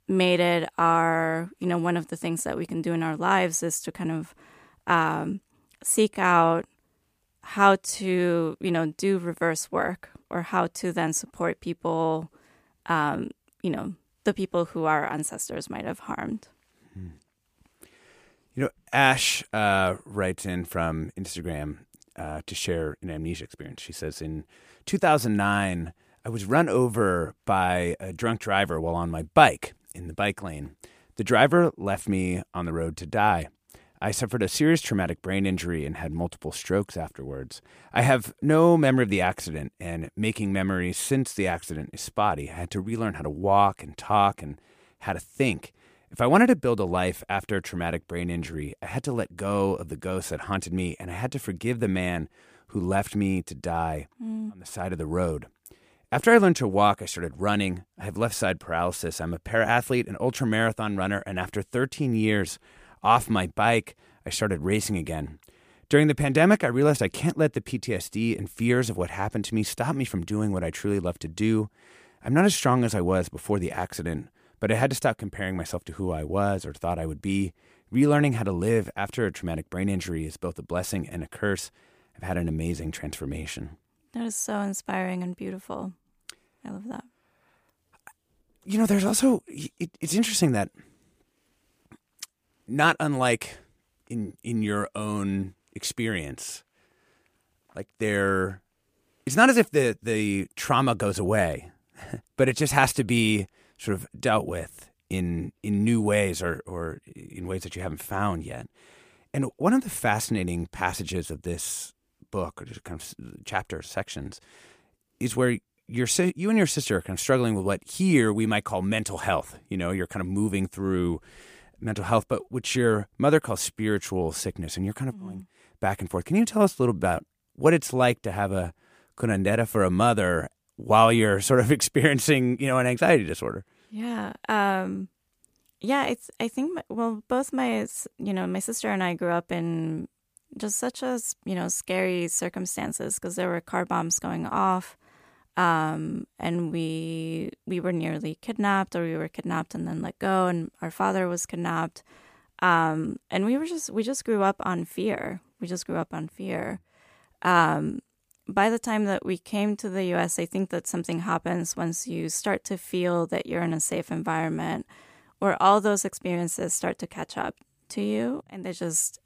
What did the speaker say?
Made it our, you know, one of the things that we can do in our lives is to kind of um, seek out how to, you know, do reverse work or how to then support people, um, you know, the people who our ancestors might have harmed. Mm. You know, Ash uh, writes in from Instagram uh, to share an amnesia experience. She says, in 2009, I was run over by a drunk driver while on my bike. In the bike lane, the driver left me on the road to die. I suffered a serious traumatic brain injury and had multiple strokes afterwards. I have no memory of the accident, and making memories since the accident is spotty. I had to relearn how to walk and talk and how to think. If I wanted to build a life after a traumatic brain injury, I had to let go of the ghosts that haunted me and I had to forgive the man who left me to die mm. on the side of the road. After I learned to walk, I started running. I have left side paralysis. I'm a para athlete, an ultra marathon runner, and after 13 years off my bike, I started racing again. During the pandemic, I realized I can't let the PTSD and fears of what happened to me stop me from doing what I truly love to do. I'm not as strong as I was before the accident, but I had to stop comparing myself to who I was or thought I would be. Relearning how to live after a traumatic brain injury is both a blessing and a curse. I've had an amazing transformation. That is so inspiring and beautiful. I love that. You know, there's also it, it's interesting that not unlike in in your own experience, like there It's not as if the the trauma goes away, but it just has to be sort of dealt with in in new ways or or in ways that you haven't found yet. And one of the fascinating passages of this book, or just kind of chapter sections, is where you're, you and your sister are kind of struggling with what here we might call mental health. You know, you're kind of moving through mental health, but which your mother calls spiritual sickness. And you're kind of mm-hmm. going back and forth. Can you tell us a little bit about what it's like to have a kunandetta for a mother while you're sort of experiencing, you know, an anxiety disorder? Yeah. Um, yeah, it's, I think, well, both my, you know, my sister and I grew up in just such a, you know, scary circumstances because there were car bombs going off. Um and we we were nearly kidnapped or we were kidnapped and then let go and our father was kidnapped. Um, and we were just we just grew up on fear. We just grew up on fear. Um, by the time that we came to the US, I think that something happens once you start to feel that you're in a safe environment where all those experiences start to catch up to you and they just